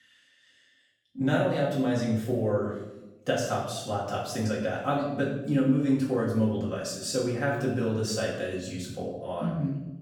mm-hmm. not only optimizing for desktops laptops things like that but you know moving towards mobile devices so we have to build a site that is usable on mm-hmm.